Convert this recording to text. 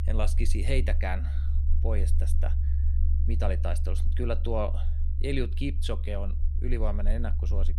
en laskisi heitäkään pois tästä mitalitaistelusta, mutta kyllä tuo Eliud Kipchoge on ylivoimainen